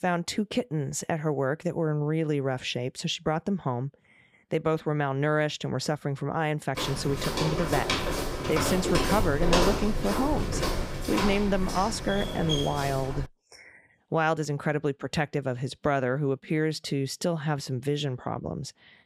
found two kittens at her work that were in really rough shape, so she brought them home. They both were malnourished and were suffering from eye infections, so we took them to the vet. They've since recovered and they're looking for homes. We've named them Oscar and Wild. Wild is incredibly protective of his brother who appears to still have some vision problems.